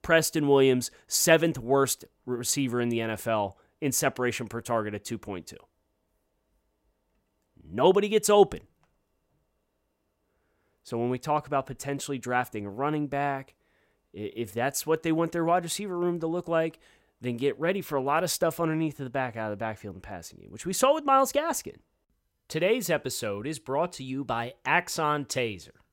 Preston Williams, seventh worst receiver in the NFL in separation per target at 2.2. Nobody gets open. So when we talk about potentially drafting a running back, if that's what they want their wide receiver room to look like, then get ready for a lot of stuff underneath of the back out of the backfield and passing game, which we saw with Miles Gaskin. Today's episode is brought to you by Axon Taser.